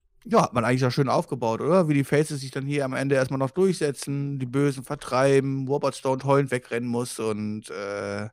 Ja, hat man eigentlich ja schön aufgebaut, oder? Wie die Faces sich dann hier am Ende erstmal noch durchsetzen, die Bösen vertreiben, Robert Stone heulend wegrennen muss und